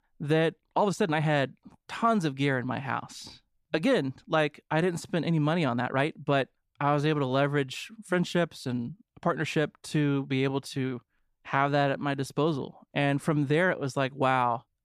that all of a sudden I had tons of gear in my house. Again, like I didn't spend any money on that, right? But I was able to leverage friendships and partnership to be able to have that at my disposal and from there it was like wow